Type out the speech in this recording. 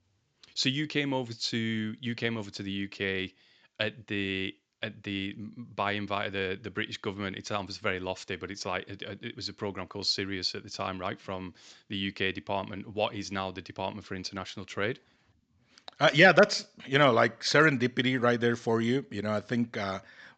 so you came over to you came over to the uk at the at the by invite the the british government itself was very lofty but it's like it, it was a program called sirius at the time right from the uk department what is now the department for international trade uh, yeah that's you know like serendipity right there for you you know i think uh,